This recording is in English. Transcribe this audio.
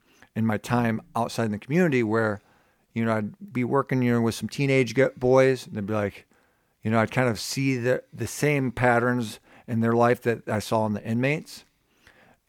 in my time outside in the community where, you know, I'd be working, you know, with some teenage boys and they'd be like, you know, I'd kind of see the the same patterns in their life that I saw in the inmates.